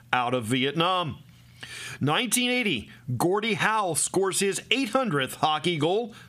out of Vietnam. 1980, Gordie Howe scores his 800th hockey goal,